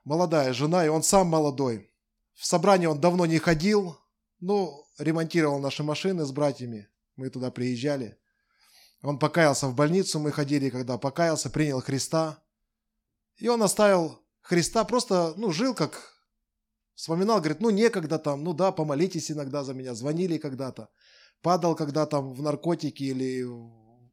Молодая жена, и он сам молодой. В собрание он давно не ходил. Ну, ремонтировал наши машины с братьями. Мы туда приезжали. Он покаялся в больницу, мы ходили, когда покаялся, принял Христа. И он оставил Христа, просто, ну, жил, как вспоминал, говорит, ну, некогда там, ну да, помолитесь иногда за меня, звонили когда-то, падал когда-то в наркотики или